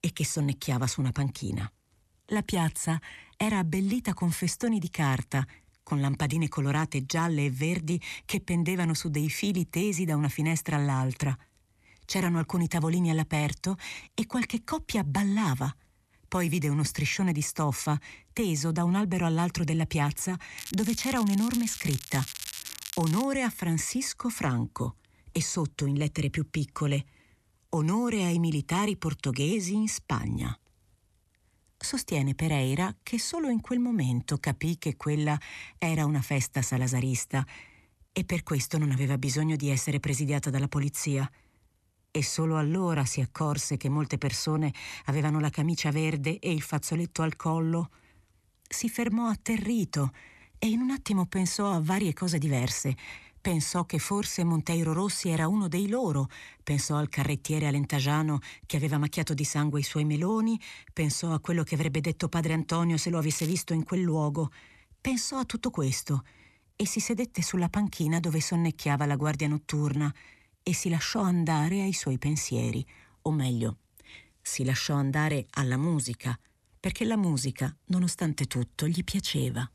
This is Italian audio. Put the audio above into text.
e che sonnecchiava su una panchina. La piazza era abbellita con festoni di carta, con lampadine colorate gialle e verdi che pendevano su dei fili tesi da una finestra all'altra. C'erano alcuni tavolini all'aperto e qualche coppia ballava. Poi vide uno striscione di stoffa teso da un albero all'altro della piazza dove c'era un'enorme scritta. Onore a Francisco Franco e sotto in lettere più piccole. Onore ai militari portoghesi in Spagna. Sostiene Pereira che solo in quel momento capì che quella era una festa salasarista e per questo non aveva bisogno di essere presidiata dalla polizia. E solo allora si accorse che molte persone avevano la camicia verde e il fazzoletto al collo. Si fermò atterrito. E in un attimo pensò a varie cose diverse, pensò che forse Monteiro Rossi era uno dei loro, pensò al carrettiere alentagiano che aveva macchiato di sangue i suoi meloni, pensò a quello che avrebbe detto padre Antonio se lo avesse visto in quel luogo, pensò a tutto questo e si sedette sulla panchina dove sonnecchiava la guardia notturna e si lasciò andare ai suoi pensieri, o meglio, si lasciò andare alla musica, perché la musica, nonostante tutto, gli piaceva.